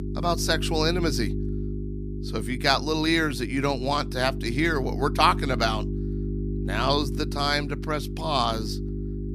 about sexual intimacy. So if you got little ears that you don't want to have to hear what we're talking about, Now's the time to press pause